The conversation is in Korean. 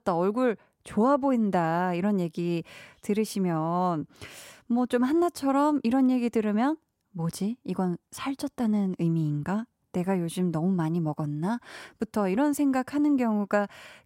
얼굴 좋아 보인다. 이런 얘기 들으시면 뭐좀 한나처럼 이런 얘기 들으면 뭐지? 이건 살쪘다는 의미인가? 내가 요즘 너무 많이 먹었나? 부터 이런 생각하는 경우가